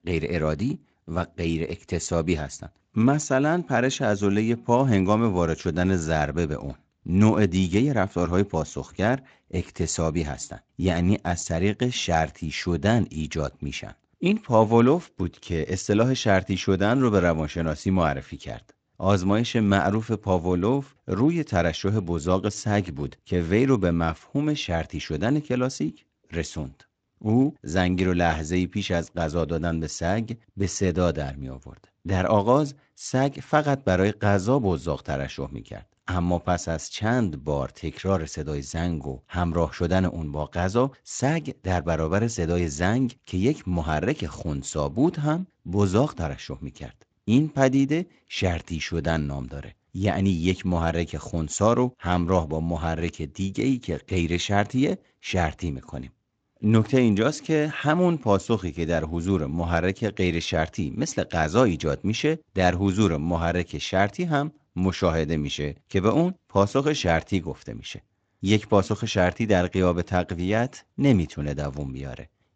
غیر ارادی و غیر اکتسابی هستند. مثلا پرش ازوله پا هنگام وارد شدن ضربه به اون نوع دیگه ی رفتارهای پاسخگر اکتسابی هستند یعنی از طریق شرطی شدن ایجاد میشن این پاولوف بود که اصطلاح شرطی شدن رو به روانشناسی معرفی کرد آزمایش معروف پاولوف روی ترشوه بزاق سگ بود که وی رو به مفهوم شرطی شدن کلاسیک رسوند او زنگر لحظه پیش از غذا دادن به سگ به صدا در می آورد در آغاز سگ فقط برای غذا بزاق ترشح می کرد اما پس از چند بار تکرار صدای زنگ و همراه شدن اون با غذا سگ در برابر صدای زنگ که یک محرک خونسا بود هم بزاق ترشح می کرد. این پدیده شرطی شدن نام داره. یعنی یک محرک خونسا رو همراه با محرک دیگه که غیر شرطیه شرطی می نکته اینجاست که همون پاسخی که در حضور محرک غیر شرطی مثل غذا ایجاد میشه در حضور محرک شرطی هم مشاهده میشه که به اون پاسخ شرطی گفته میشه یک پاسخ شرطی در قیاب تقویت نمیتونه دووم بیاره